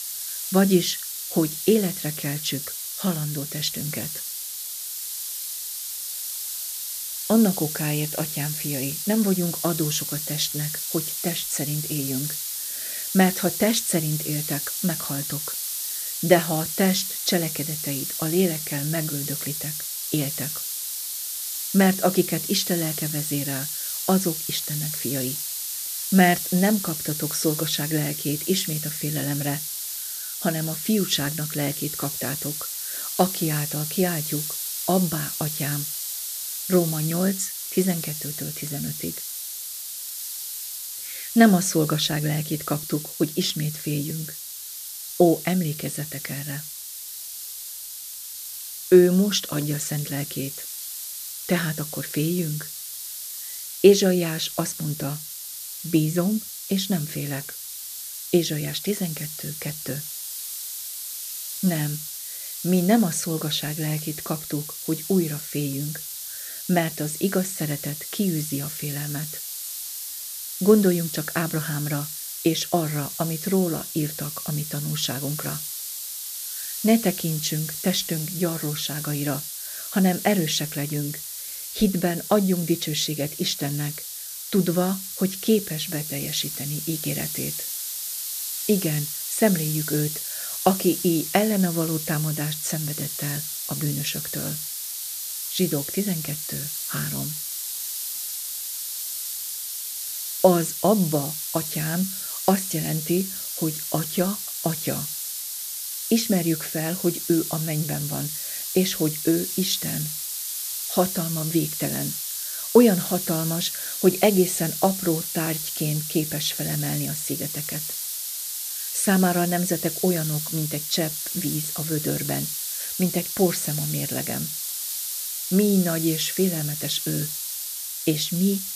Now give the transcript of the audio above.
vagyis hogy életre keltsük halandó testünket. Annak okáért, atyám fiai, nem vagyunk adósok a testnek, hogy test szerint éljünk mert ha test szerint éltek, meghaltok. De ha a test cselekedeteit a lélekkel megöldöklitek, éltek. Mert akiket Isten lelke vezérel, azok Istenek fiai. Mert nem kaptatok szolgaság lelkét ismét a félelemre, hanem a fiúságnak lelkét kaptátok, aki által kiáltjuk, abbá atyám. Róma 8. 12-15-ig nem a szolgaság lelkét kaptuk, hogy ismét féljünk. Ó, emlékezzetek erre! Ő most adja a szent lelkét. Tehát akkor féljünk? Ézsaiás azt mondta, bízom és nem félek. Ézsaiás 12.2. Nem, mi nem a szolgaság lelkét kaptuk, hogy újra féljünk, mert az igaz szeretet kiűzi a félelmet. Gondoljunk csak Ábrahámra, és arra, amit róla írtak a mi tanulságunkra. Ne tekintsünk testünk gyarróságaira, hanem erősek legyünk, hitben adjunk dicsőséget Istennek, tudva, hogy képes beteljesíteni ígéretét. Igen, szemléljük őt, aki így ellen a való támadást szenvedett el a bűnösöktől. Zsidók 12. 3 az abba atyám azt jelenti, hogy atya, atya. Ismerjük fel, hogy ő a mennyben van, és hogy ő Isten. Hatalma végtelen. Olyan hatalmas, hogy egészen apró tárgyként képes felemelni a szigeteket. Számára a nemzetek olyanok, mint egy csepp víz a vödörben, mint egy porszem a mérlegem. Mi nagy és félelmetes ő, és mi